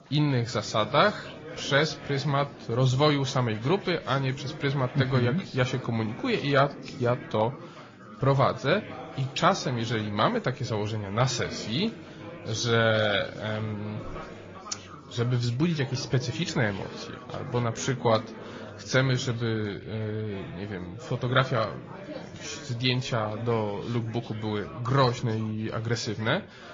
innych zasadach przez pryzmat rozwoju samej grupy, a nie przez pryzmat tego, mm-hmm. jak ja się komunikuję i jak ja to prowadzę. I czasem, jeżeli mamy takie założenia na sesji, że. Em, żeby wzbudzić jakieś specyficzne emocje, albo na przykład chcemy, żeby nie wiem, fotografia, zdjęcia do lookbooku były groźne i agresywne,